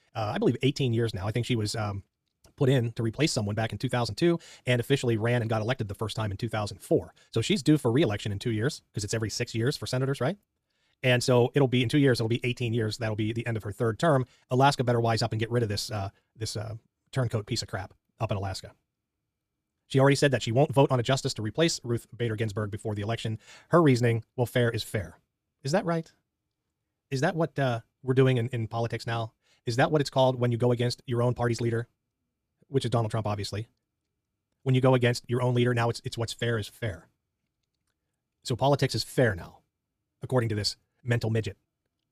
uh, I believe, 18 years now. I think she was um, put in to replace someone back in 2002 and officially ran and got elected the first time in 2004. So she's due for reelection in two years because it's every six years for senators right and so it'll be in two years it'll be 18 years that'll be the end of her third term alaska better wise up and get rid of this uh, this uh, turncoat piece of crap up in alaska. she already said that she won't vote on a justice to replace ruth bader ginsburg before the election her reasoning well fair is fair. Is that right? Is that what uh, we're doing in in politics now? Is that what it's called when you go against your own party's leader, which is Donald Trump, obviously? When you go against your own leader, now it's it's what's fair is fair. So politics is fair now, according to this mental midget.